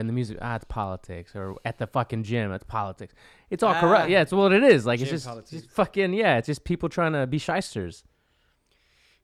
in the music, ah, it's politics. Or at the fucking gym, it's politics. It's all ah, corrupt. Yeah, it's what it is. Like it's just, just fucking yeah. It's just people trying to be shysters.